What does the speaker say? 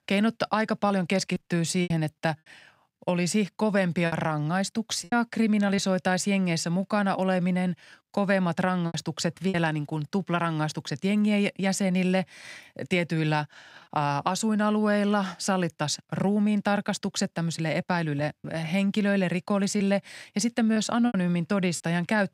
Keinot aika paljon keskittyy siihen, että olisi kovempia rangaistuksia, kriminalisoitaisiin jengeissä mukana oleminen, kovemmat rangaistukset vielä niin kuin tuplarangaistukset jengiä jäsenille tietyillä ä, asuinalueilla, sallittaisiin ruumiin tarkastukset tämmöisille epäilyille henkilöille, rikollisille ja sitten myös anonyymin todistajan